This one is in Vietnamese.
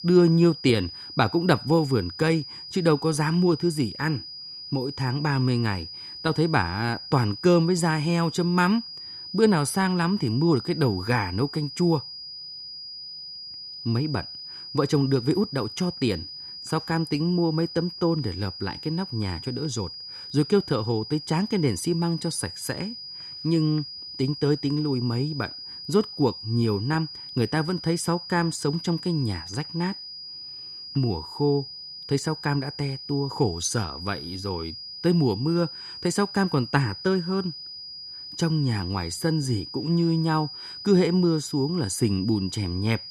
Đưa nhiều tiền, bà cũng đập vô vườn cây, chứ đâu có dám mua thứ gì ăn. Mỗi tháng 30 ngày, tao thấy bà toàn cơm với da heo chấm mắm. Bữa nào sang lắm thì mua được cái đầu gà nấu canh chua mấy bận vợ chồng được với út đậu cho tiền sau cam tính mua mấy tấm tôn để lợp lại cái nóc nhà cho đỡ rột rồi kêu thợ hồ tới tráng cái nền xi măng cho sạch sẽ nhưng tính tới tính lui mấy bận rốt cuộc nhiều năm người ta vẫn thấy sáu cam sống trong cái nhà rách nát mùa khô thấy sáu cam đã te tua khổ sở vậy rồi tới mùa mưa thấy sáu cam còn tả tơi hơn trong nhà ngoài sân gì cũng như nhau cứ hễ mưa xuống là sình bùn chèm nhẹp